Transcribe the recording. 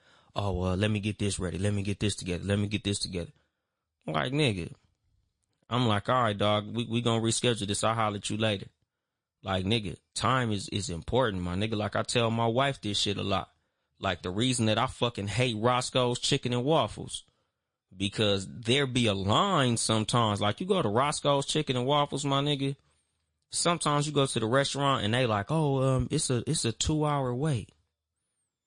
oh, well, uh, let me get this ready. Let me get this together. Let me get this together. Like, nigga. I'm like, alright dog, we, we gonna reschedule this, I'll holler at you later. Like nigga, time is, is important, my nigga. Like I tell my wife this shit a lot. Like the reason that I fucking hate Roscoe's chicken and waffles, because there be a line sometimes. Like you go to Roscoe's chicken and waffles, my nigga. Sometimes you go to the restaurant and they like, oh, um, it's a it's a two hour wait.